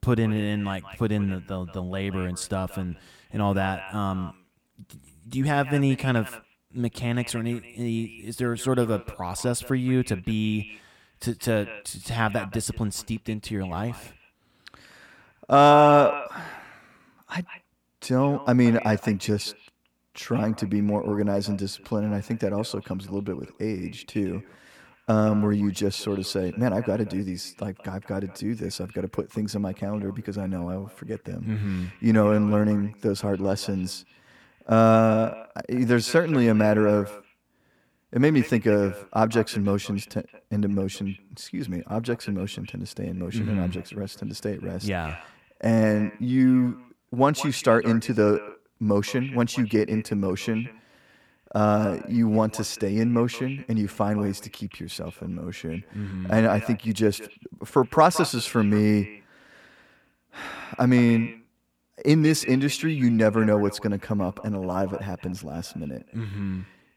put in it in like put in the, the the labor and stuff and and all that. Um, Do you have any kind of mechanics or any, any Is there sort of a process for you to be to to to have that discipline steeped into your life? Uh, I don't. I mean, I think just trying to be more organized and disciplined, and I think that also comes a little bit with age too. Um, where you just sort of say, man, I've got to do these. Like, I've got to do this. I've got to put things on my calendar because I know I I'll forget them. Mm-hmm. You know, and learning those hard lessons. Uh, there's certainly a matter of, it made me think of objects and in motions te- into motion. Excuse me. Objects in motion tend to stay in motion, mm-hmm. and objects at rest tend to stay at rest. Yeah. And you, once you start into the motion, once you get into motion, uh, you want to stay in motion and you find ways to keep yourself in motion. Mm-hmm. And I think you just, for processes for me, I mean, in this industry, you never know what's going to come up, and a lot of it happens last minute. Mm-hmm.